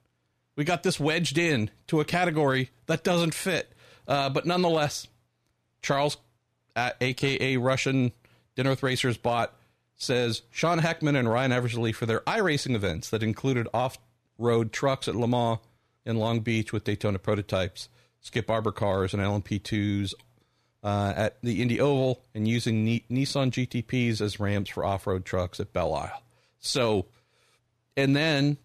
we got this wedged in to a category that doesn't fit uh, but nonetheless charles uh, aka russian dinner Earth Racers bought says Sean Heckman and Ryan Averchley for their iRacing events that included off-road trucks at Le Mans and Long Beach with Daytona prototypes, Skip Arbor cars and LMP2s uh, at the Indy Oval, and using N- Nissan GTPs as ramps for off-road trucks at Belle Isle. So, and then